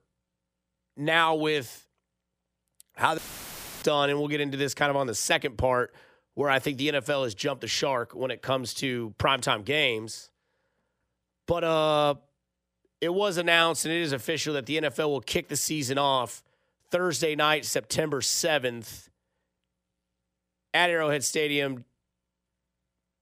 now with how the done and we'll get into this kind of on the second part where I think the NFL has jumped the shark when it comes to primetime games. But uh, it was announced and it is official that the NFL will kick the season off Thursday night, September 7th at Arrowhead Stadium,